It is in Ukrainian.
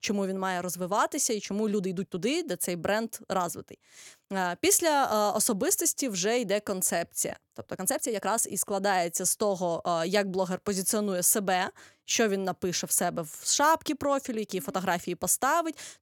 чому він має розвиватися і чому люди йдуть туди, де цей бренд розвитий. Після особистості вже йде концепція. Тобто концепція якраз і складається з того, як блогер позиціонує себе, що він напише в себе в шапці профілю, які фотографії поставить,